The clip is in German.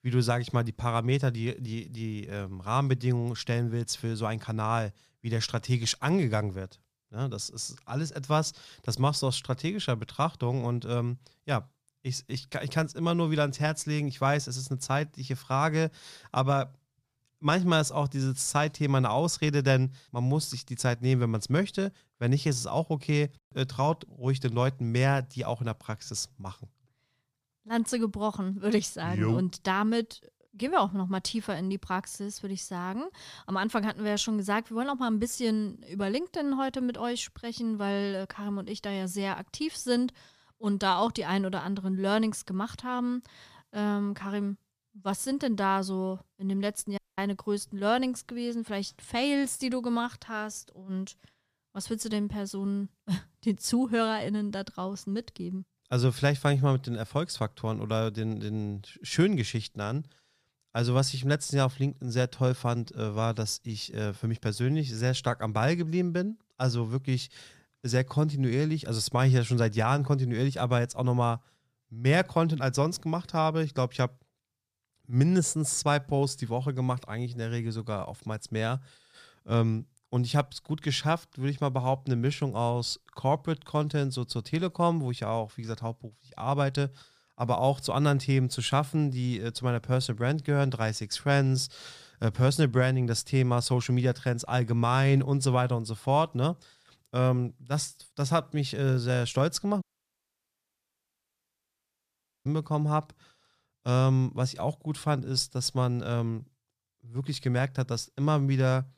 wie du, sag ich mal, die Parameter, die, die, die ähm, Rahmenbedingungen stellen willst für so einen Kanal, wie der strategisch angegangen wird. Ja, das ist alles etwas, das machst du aus strategischer Betrachtung. Und ähm, ja, ich, ich, ich kann es immer nur wieder ans Herz legen, ich weiß, es ist eine zeitliche Frage, aber. Manchmal ist auch dieses Zeitthema eine Ausrede, denn man muss sich die Zeit nehmen, wenn man es möchte. Wenn nicht, ist es auch okay. Traut ruhig den Leuten mehr, die auch in der Praxis machen. Lanze gebrochen, würde ich sagen. Jo. Und damit gehen wir auch noch mal tiefer in die Praxis, würde ich sagen. Am Anfang hatten wir ja schon gesagt, wir wollen auch mal ein bisschen über LinkedIn heute mit euch sprechen, weil Karim und ich da ja sehr aktiv sind und da auch die ein oder anderen Learnings gemacht haben. Karim. Was sind denn da so in dem letzten Jahr deine größten Learnings gewesen? Vielleicht Fails, die du gemacht hast? Und was willst du den Personen, den ZuhörerInnen da draußen mitgeben? Also vielleicht fange ich mal mit den Erfolgsfaktoren oder den, den schönen Geschichten an. Also was ich im letzten Jahr auf LinkedIn sehr toll fand, war, dass ich für mich persönlich sehr stark am Ball geblieben bin. Also wirklich sehr kontinuierlich. Also das mache ich ja schon seit Jahren kontinuierlich, aber jetzt auch noch mal mehr Content als sonst gemacht habe. Ich glaube, ich habe mindestens zwei Posts die Woche gemacht, eigentlich in der Regel sogar oftmals mehr. Ähm, und ich habe es gut geschafft, würde ich mal behaupten, eine Mischung aus Corporate-Content, so zur Telekom, wo ich ja auch, wie gesagt, hauptberuflich arbeite, aber auch zu anderen Themen zu schaffen, die äh, zu meiner Personal Brand gehören, 36 Friends äh, Personal Branding, das Thema Social-Media-Trends allgemein und so weiter und so fort. Ne? Ähm, das, das hat mich äh, sehr stolz gemacht, hinbekommen habe. Ähm, was ich auch gut fand, ist, dass man ähm, wirklich gemerkt hat, dass immer wieder